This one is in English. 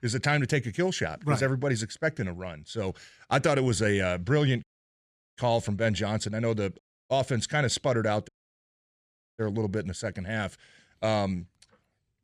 is the time to take a kill shot because right. everybody's expecting a run. So, I thought it was a uh, brilliant call from Ben Johnson. I know the offense kind of sputtered out there a little bit in the second half. Um,